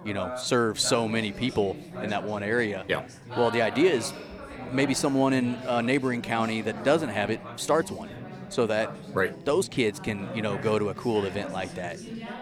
you know, serve so many people in that one area. Yeah. Well, the idea is maybe someone in a neighboring county that doesn't have it starts one so that right. those kids can, you know, go to a cool event like that